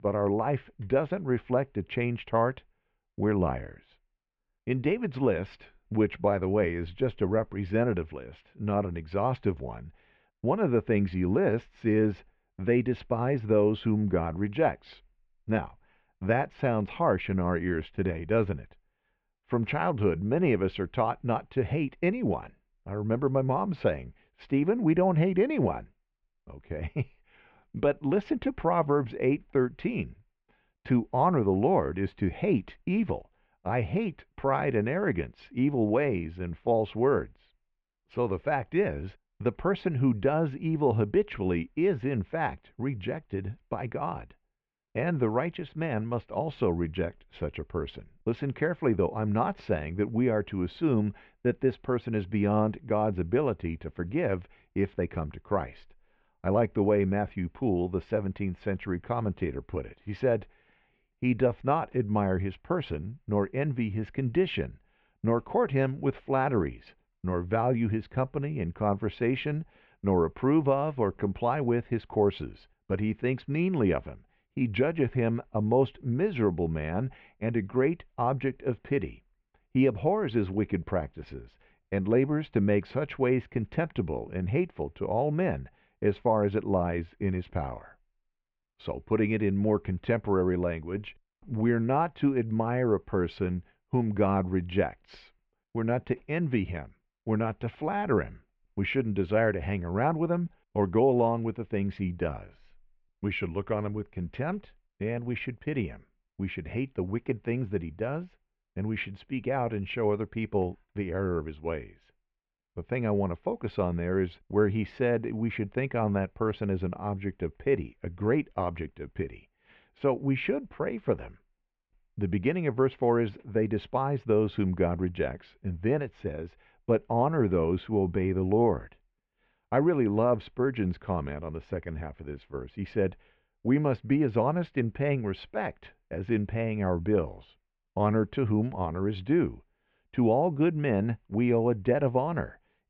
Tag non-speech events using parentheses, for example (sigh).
but our life doesn't reflect a changed heart, we're liars. In David's list, which, by the way, is just a representative list, not an exhaustive one, one of the things he lists is, they despise those whom God rejects. Now, that sounds harsh in our ears today, doesn't it? From childhood, many of us are taught not to hate anyone. I remember my mom saying, Stephen, we don't hate anyone. Okay. (laughs) but listen to Proverbs 8.13. To honor the Lord is to hate evil. I hate pride and arrogance, evil ways and false words. So the fact is, the person who does evil habitually is in fact rejected by God and the righteous man must also reject such a person listen carefully though i'm not saying that we are to assume that this person is beyond god's ability to forgive if they come to christ. i like the way matthew poole the seventeenth century commentator put it he said he doth not admire his person nor envy his condition nor court him with flatteries nor value his company in conversation nor approve of or comply with his courses but he thinks meanly of him. He judgeth him a most miserable man and a great object of pity. He abhors his wicked practices and labors to make such ways contemptible and hateful to all men as far as it lies in his power. So, putting it in more contemporary language, we're not to admire a person whom God rejects. We're not to envy him. We're not to flatter him. We shouldn't desire to hang around with him or go along with the things he does. We should look on him with contempt and we should pity him. We should hate the wicked things that he does and we should speak out and show other people the error of his ways. The thing I want to focus on there is where he said we should think on that person as an object of pity, a great object of pity. So we should pray for them. The beginning of verse 4 is, They despise those whom God rejects, and then it says, But honor those who obey the Lord i really love spurgeon's comment on the second half of this verse he said we must be as honest in paying respect as in paying our bills. honor to whom honor is due to all good men we owe a debt of honor